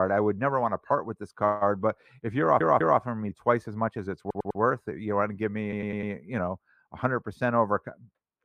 I would never want to part with this card. But if you're offering me twice as much as it's worth, you want to give me, you know, hundred percent over.